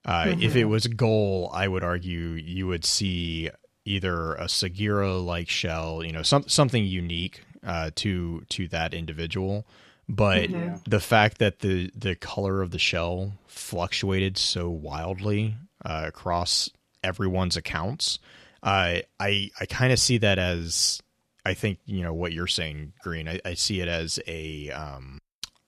mm-hmm. if it was goal i would argue you would see either a sagira like shell you know some, something unique uh, to to that individual but mm-hmm. the fact that the, the color of the shell fluctuated so wildly uh, across everyone's accounts, uh, I I I kind of see that as I think you know what you're saying, Green. I, I see it as a um